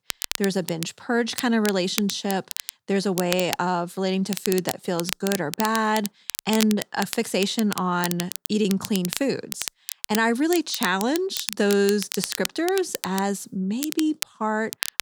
There's a binge purge kind of relationship. There's a way of relating to food that feels good or bad and a fixation on eating clean foods. And I really challenge those descriptors as maybe part